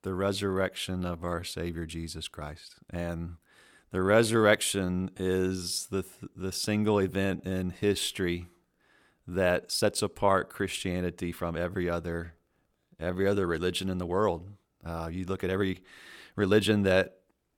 The resurrection of our Savior Jesus Christ, and the resurrection is the th- the single event in history that sets apart Christianity from every other every other religion in the world. Uh, you look at every religion that